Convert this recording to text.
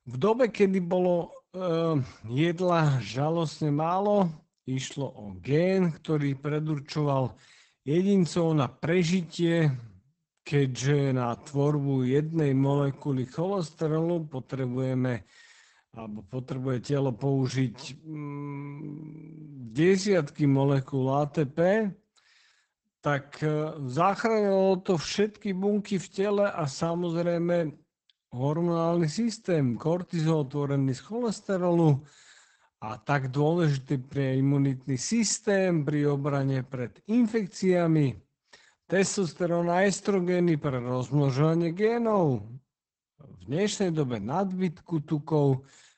V dobe, kedy bolo jedla žalostne málo, išlo o gén, ktorý predurčoval jedincov na prežitie, keďže na tvorbu jednej molekuly cholesterolu potrebujeme, alebo potrebuje telo použiť desiatky molekúl ATP, tak záchranilo to všetky bunky v tele a samozrejme hormonálny systém, kortizol z cholesterolu a tak dôležitý pre imunitný systém pri obrane pred infekciami, testosterón a estrogény pre rozmnožovanie génov, v dnešnej dobe nadbytku tukov